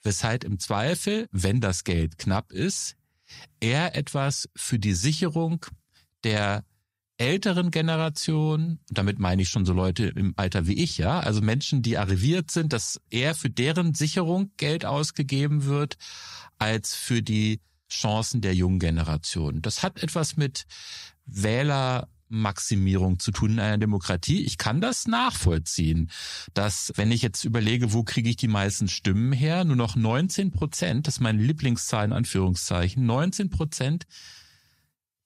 weshalb im Zweifel, wenn das Geld knapp ist, eher etwas für die Sicherung der älteren Generationen, damit meine ich schon so Leute im Alter wie ich, ja, also Menschen, die arriviert sind, dass eher für deren Sicherung Geld ausgegeben wird, als für die Chancen der jungen Generation. Das hat etwas mit Wählermaximierung zu tun in einer Demokratie. Ich kann das nachvollziehen, dass wenn ich jetzt überlege, wo kriege ich die meisten Stimmen her, nur noch 19 Prozent, das ist meine Lieblingszahl in Anführungszeichen, 19 Prozent